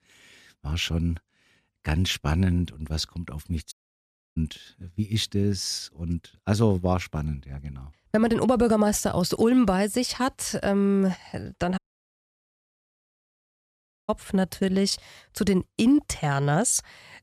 War schon Ganz spannend und was kommt auf mich zu und wie ist es? Und also war spannend, ja, genau. Wenn man den Oberbürgermeister aus Ulm bei sich hat, dann hat Kopf natürlich zu den Internas.